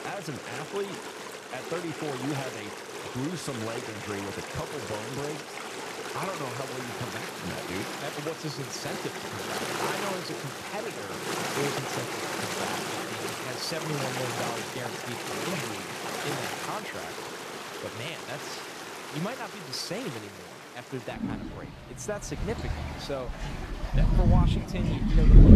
as an athlete, at thirty-four, you have a gruesome leg injury with a couple bone breaks. I don't know how well you come back from that, dude. Uh, what's his incentive to come back? I know as a competitor, there's incentive to come back and, and he has seventy one million dollars guaranteed from injury in that contract. But man, that's you might not be the same anymore after that kind of break. It's that significant. So for Washington, you, you know, you look